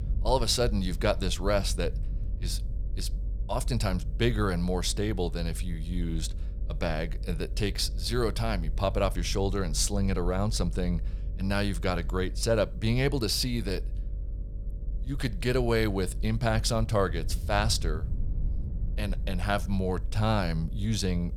all of a sudden you've got this rest that is is oftentimes bigger and more stable than if you used a bag that takes zero time. You pop it off your shoulder and sling it around something, and now you've got a great setup. Being able to see that you could get away with impacts on targets faster and, and have more time using